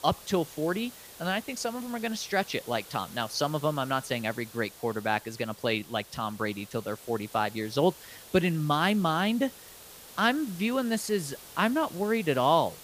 up till 40 and then i think some of them are going to stretch it like tom now some of them i'm not saying every great quarterback is going to play like tom brady till they're 45 years old but in my mind i'm viewing this as i'm not worried at all